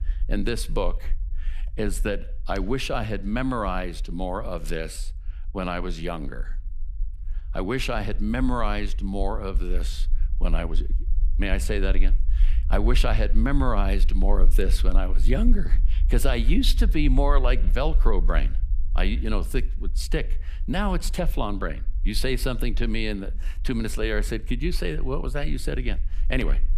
and this book is that I wish I had memorized more of this when I was younger. I wish I had memorized more of this when I was may I say that again? I wish I had memorized more of this when I was younger, because I used to be more like Velcro brain. I you know, thick with stick. Now it's Teflon brain you say something to me and the, two minutes later i said could you say that, what was that you said again anyway